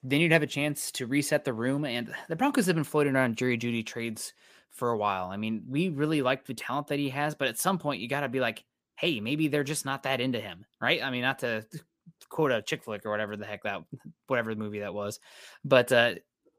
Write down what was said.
then you'd have a chance to reset the room, and the Broncos have been floating around jury duty trades for a while. I mean, we really like the talent that he has, but at some point, you got to be like, "Hey, maybe they're just not that into him, right?" I mean, not to quote a chick flick or whatever the heck that, whatever the movie that was, but uh